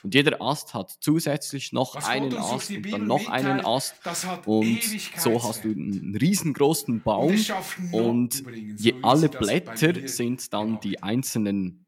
und jeder Ast hat zusätzlich noch einen Ast und dann noch einen Ast. Und so hast du einen riesengroßen Baum und je alle Blätter sind dann die einzelnen